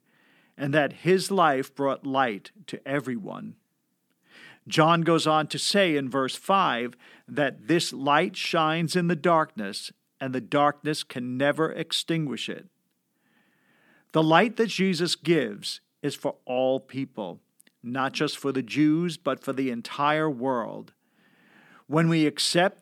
And that his life brought light to everyone. John goes on to say in verse 5 that this light shines in the darkness, and the darkness can never extinguish it. The light that Jesus gives is for all people, not just for the Jews, but for the entire world. When we accept